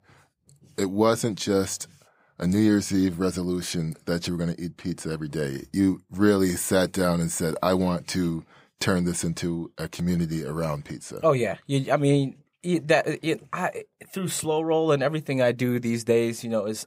it wasn't just a new year's eve resolution that you were going to eat pizza every day you really sat down and said i want to turn this into a community around pizza oh yeah you, i mean it, that it, I through slow roll and everything I do these days, you know, is